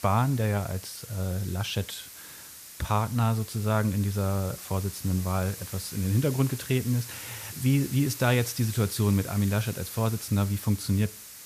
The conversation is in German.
der ja als äh, Laschet-Partner sozusagen in dieser Vorsitzendenwahl etwas in den Hintergrund getreten ist. Wie wie ist da jetzt die Situation mit Armin Laschet als Vorsitzender? Wie funktioniert